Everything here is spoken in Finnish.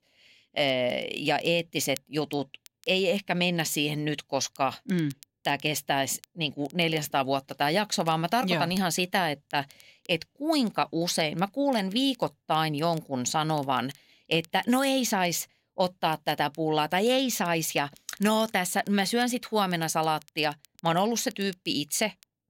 ja eettiset jutut, ei ehkä mennä siihen nyt, koska mm että tämä kestäisi niin kuin 400 vuotta tämä jakso, vaan mä tarkoitan Joo. ihan sitä, että, että kuinka usein, mä kuulen viikoittain jonkun sanovan, että no ei saisi ottaa tätä pullaa tai ei saisi, ja no tässä, mä syön sit huomenna salaattia, mä oon ollut se tyyppi itse,